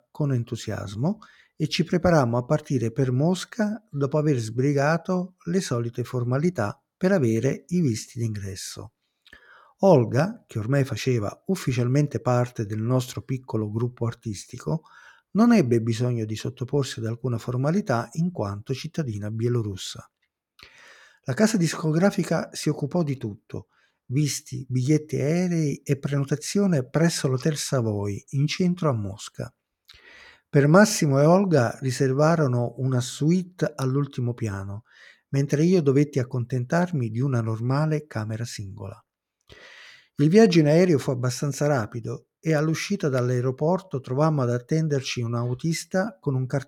con entusiasmo e ci preparammo a partire per Mosca dopo aver sbrigato le solite formalità per avere i visti d'ingresso. Olga, che ormai faceva ufficialmente parte del nostro piccolo gruppo artistico, non ebbe bisogno di sottoporsi ad alcuna formalità in quanto cittadina bielorussa. La casa discografica si occupò di tutto, visti, biglietti aerei e prenotazione presso l'Hotel Savoy in centro a Mosca. Per Massimo e Olga riservarono una suite all'ultimo piano, mentre io dovetti accontentarmi di una normale camera singola. Il viaggio in aereo fu abbastanza rapido e all'uscita dall'aeroporto trovammo ad attenderci un autista con un